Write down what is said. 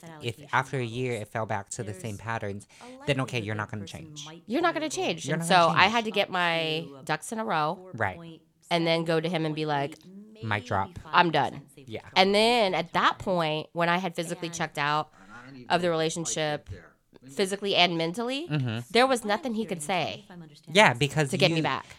if after a year it fell back to the same patterns, then okay, you're not going to change. You're not going to change. And gonna so change. I had to get my ducks in a row, right, and then go to him and be like, mic drop. I'm done. Yeah." And then at that point, when I had physically checked out of the relationship, physically and mentally, mm-hmm. there was nothing he could say. Yeah, because to get you,